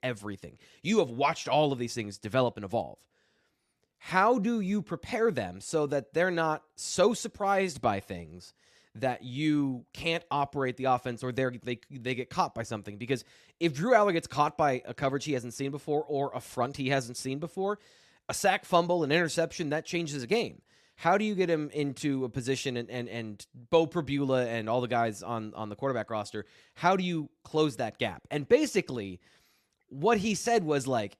everything. You have watched all of these things develop and evolve. How do you prepare them so that they're not so surprised by things? that you can't operate the offense or they they get caught by something because if drew Aller gets caught by a coverage he hasn't seen before or a front he hasn't seen before a sack fumble an interception that changes the game how do you get him into a position and and, and Bo prabula and all the guys on, on the quarterback roster how do you close that gap and basically what he said was like